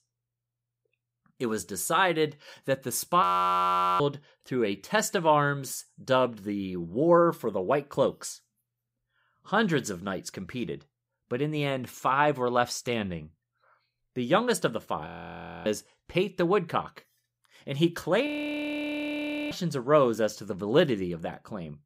It was decided that the spots filled through a test of arms dubbed the War for the White Cloaks. Hundreds of knights competed, but in the end, five were left standing. The youngest of the five as Pate the Woodcock, and he claimed questions arose as to the validity of that claim.